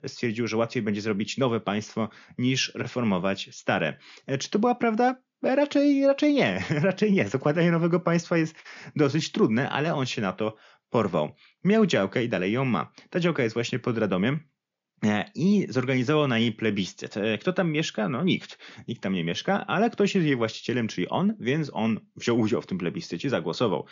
stwierdził, że łatwiej będzie zrobić nowe państwo niż reformować stare. Czy to była prawda? Raczej, raczej nie, raczej nie. Zakładanie nowego państwa jest dosyć trudne, ale on się na to porwał. Miał działkę i dalej ją ma. Ta działka jest właśnie pod Radomiem. I zorganizował na niej plebiscyt. Kto tam mieszka? No, nikt. Nikt tam nie mieszka, ale ktoś jest jej właścicielem, czyli on, więc on wziął udział w tym plebiscycie, zagłosował,